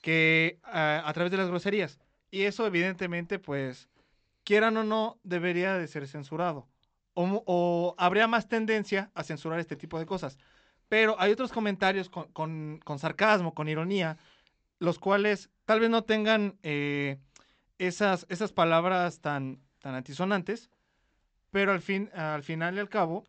Que uh, a través de las groserías. Y eso evidentemente, pues, quieran o no, debería de ser censurado. O, o habría más tendencia a censurar este tipo de cosas. Pero hay otros comentarios con, con, con sarcasmo, con ironía, los cuales tal vez no tengan eh, esas esas palabras tan tan antisonantes pero al fin al final y al cabo